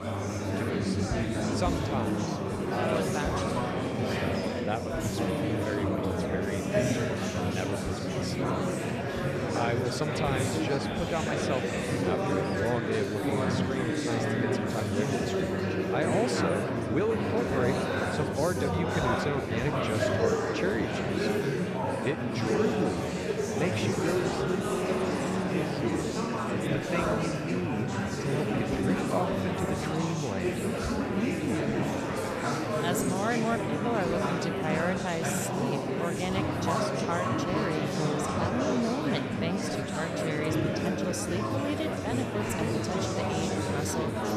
to go to sleep. Sometimes. Mm-hmm. Oh, The Bachelor? Uh, that book keeps me very awake. It's very engaging. That never puts me to sleep. Mm. I will mm. sometimes just put down my cell phone after a long day of looking at a screen. It's nice to get some time away from the screen. I also will incorporate some R.W. Knutson organic Just Tart cherry juice. It truly makes you go to sleep a little easier. It's the thing you need to help you drift off into the dreamland. Mm. As more and more people are looking to prioritize sleep, organic Just Tart Cherry is having a moment thanks to Tart Cherry's potential sleep related benefits and potential to aid in muscle